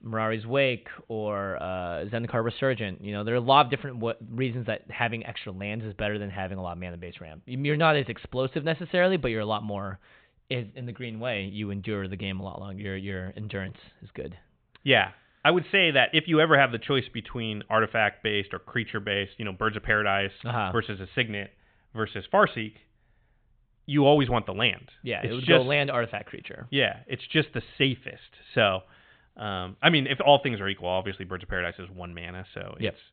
Mirari's Wake or uh, Zendikar Resurgent. You know there are a lot of different w- reasons that having extra lands is better than having a lot of mana-based ramp. You're not as explosive necessarily, but you're a lot more is in the green way. You endure the game a lot longer. Your your endurance is good. Yeah, I would say that if you ever have the choice between artifact-based or creature-based, you know, Birds of Paradise uh-huh. versus a Signet versus Farseek, you always want the land. Yeah, it's it would just be a land, artifact, creature. Yeah, it's just the safest. So. Um, I mean, if all things are equal, obviously Birds of Paradise is one mana, so it's